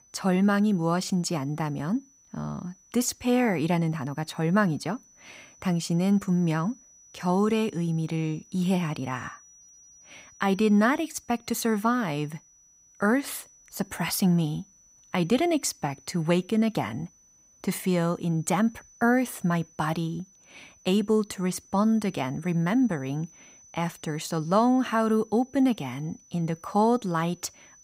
절망이 무엇인지 안다면, 어, despair 이라는 단어가 절망이죠. 당신은 분명 겨울의 의미를 이해하리라. I did not expect to survive. Earth suppressing me. I didn't expect to waken again. To feel in damp earth my body. Able to respond again. Remembering. after so long how to open again in the cold light